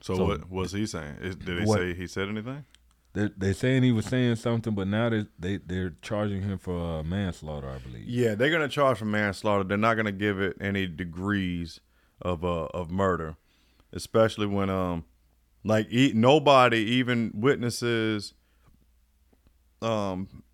so, so what d- was he saying did he what? say he said anything? They are saying he was saying something, but now they they are charging him for manslaughter, I believe. Yeah, they're gonna charge for manslaughter. They're not gonna give it any degrees of uh, of murder, especially when um like nobody, even witnesses, um